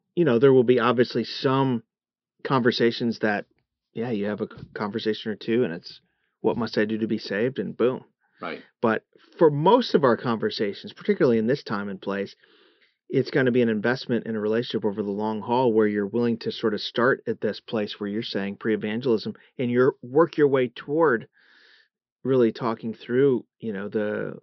you know there will be obviously some conversations that yeah you have a conversation or two and it's what must i do to be saved and boom Right. But for most of our conversations, particularly in this time and place, it's going to be an investment in a relationship over the long haul where you're willing to sort of start at this place where you're saying pre-evangelism and you work your way toward really talking through you know, the,